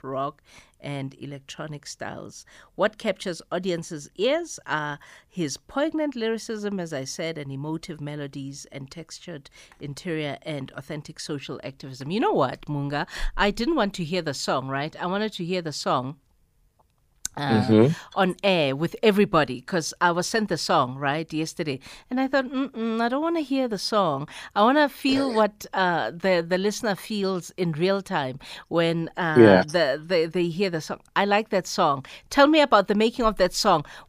rock. And electronic styles. What captures audiences' ears are his poignant lyricism, as I said, and emotive melodies and textured interior and authentic social activism. You know what, Munga? I didn't want to hear the song, right? I wanted to hear the song. Uh, mm-hmm. on air with everybody because I was sent the song right yesterday and I thought I don't want to hear the song I want to feel what uh the the listener feels in real time when uh yeah. the, the, they hear the song I like that song tell me about the making of that song